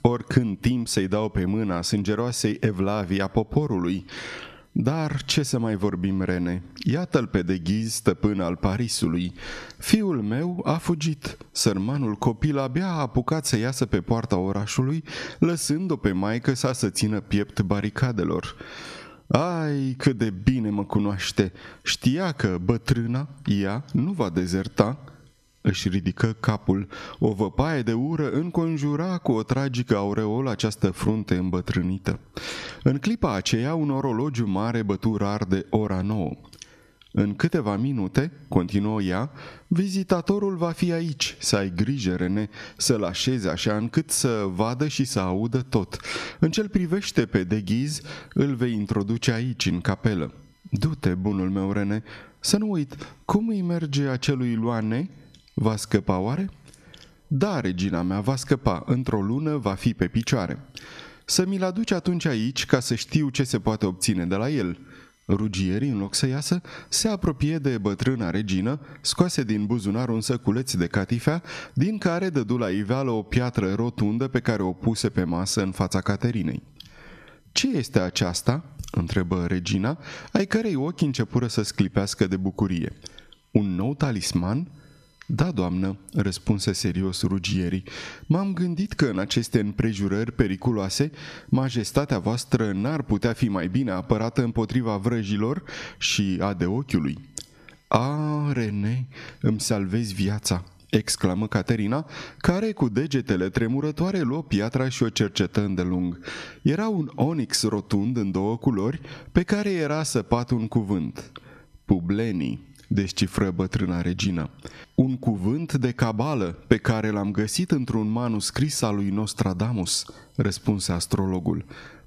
oricând timp să-i dau pe mâna sângeroasei evlavii a poporului. Dar ce să mai vorbim, Rene? Iată-l pe deghiz ghiz, stăpân al Parisului. Fiul meu a fugit, sărmanul copil abia a apucat să iasă pe poarta orașului, lăsând-o pe maică sa să țină piept baricadelor. Ai, cât de bine mă cunoaște! Știa că bătrâna, ea, nu va dezerta. Își ridică capul. O văpaie de ură înconjura cu o tragică aureol această frunte îmbătrânită. În clipa aceea, un orologiu mare bătu rar de ora nouă. În câteva minute, continuă ea, Vizitatorul va fi aici, să ai grijă, Rene, să-l așezi așa încât să vadă și să audă tot. În cel privește pe deghiz, îl vei introduce aici, în capelă. Du-te, bunul meu, Rene, să nu uit, cum îi merge acelui Luane? Va scăpa oare? Da, regina mea, va scăpa, într-o lună va fi pe picioare. Să mi-l aduci atunci aici, ca să știu ce se poate obține de la el. Rugierii, în loc să iasă, se apropie de bătrâna regină, scoase din buzunar un săculeț de catifea, din care dădu la iveală o piatră rotundă pe care o puse pe masă în fața Caterinei. Ce este aceasta?" întrebă regina, ai cărei ochi începură să sclipească de bucurie. Un nou talisman?" Da, doamnă," răspunse serios rugierii, m-am gândit că în aceste împrejurări periculoase, Majestatea voastră n-ar putea fi mai bine apărată împotriva vrăjilor și a de ochiului. A, Rene, îmi salvezi viața!" exclamă Caterina, care cu degetele tremurătoare luă piatra și o cercetă lung. Era un onix rotund în două culori, pe care era săpat un cuvânt. Publenii, descifră bătrâna regina. Un cuvânt de cabală, pe care l-am găsit într-un manuscris al lui Nostradamus, răspunse astrologul.